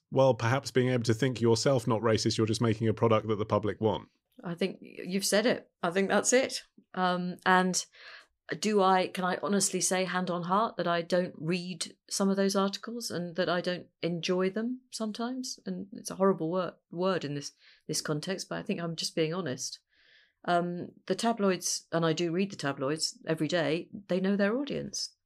while perhaps being able to think yourself not racist you're just making a product that the public want. I think you've said it. I think that's it. Um, and do I can I honestly say hand on heart that I don't read some of those articles and that I don't enjoy them sometimes and it's a horrible wor- word in this this context but I think I'm just being honest. Um, the tabloids and I do read the tabloids every day. They know their audience.